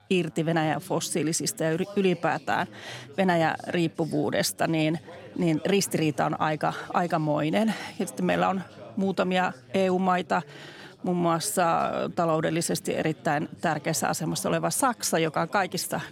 irti Venäjän fossiilisista ja ylipäätään Venäjän riippuvuudesta, niin, niin ristiriita on aika, aikamoinen. Ja sitten meillä on muutamia EU-maita, muun muassa taloudellisesti erittäin tärkeässä asemassa oleva Saksa, joka on kaikista,